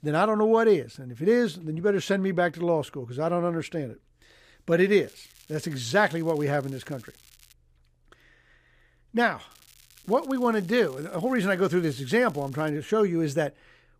then I don't know what is. And if it is, then you better send me back to law school because I don't understand it. But it is. That's exactly what we have in this country. Now, what we want to do, and the whole reason I go through this example I'm trying to show you is that